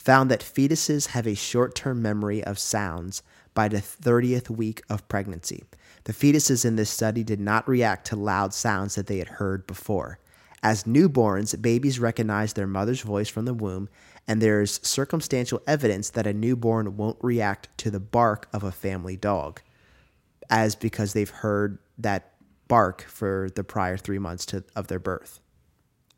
found that fetuses have a short term memory of sounds by the 30th week of pregnancy. The fetuses in this study did not react to loud sounds that they had heard before. As newborns, babies recognize their mother's voice from the womb, and there's circumstantial evidence that a newborn won't react to the bark of a family dog, as because they've heard that bark for the prior three months to, of their birth.